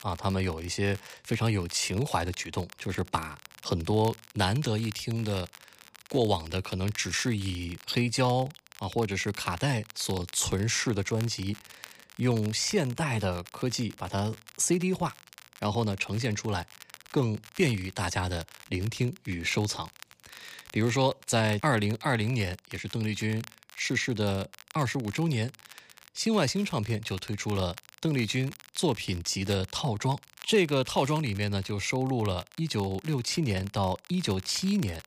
啊，他们有一些非常有情怀的举动，就是把。很多难得一听的过往的，可能只是以黑胶啊，或者是卡带所存世的专辑，用现代的科技把它 CD 化，然后呢呈现出来，更便于大家的聆听与收藏。比如说，在二零二零年，也是邓丽君逝世的二十五周年，新外星唱片就推出了邓丽君作品集的套装。这个套装里面呢，就收录了1967年到1971年